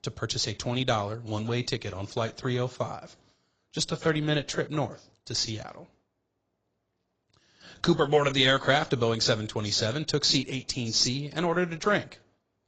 to purchase a twenty dollar one-way ticket on flight three oh five just a thirty minute trip north to seattle cooper boarded the aircraft a boeing seven twenty seven took seat eighteen c and ordered a drink